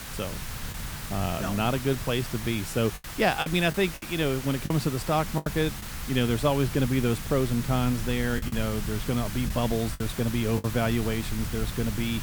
So. Uh, no. not a good place to be so yeah i mean i think you know when it comes to the stock market you know there's always going to be those pros and cons there you know there's going to be bubbles there's going to be overvaluations there's going to be